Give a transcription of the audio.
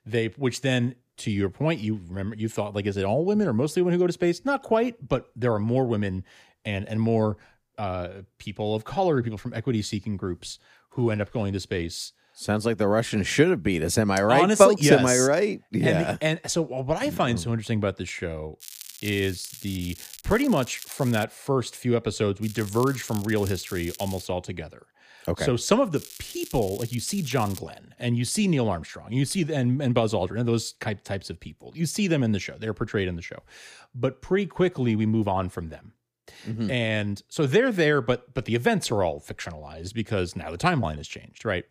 They which then to your point, you remember you thought like, is it all women or mostly women who go to space? Not quite, but there are more women and and more. Uh, people of color, people from equity-seeking groups, who end up going to space. Sounds like the Russians should have beat us. Am I right? Honestly, folks? Yes. Am I right? And yeah. The, and so, what I find mm-hmm. so interesting about this show is the pretty much from that first few episodes, we diverge from real history almost altogether. Okay. So some of the people, like you see John Glenn and you see Neil Armstrong, and you see and and Buzz Aldrin and those type types of people, you see them in the show. They're portrayed in the show, but pretty quickly we move on from them. Mm-hmm. And so they're there, but but the events are all fictionalized because now the timeline has changed, right?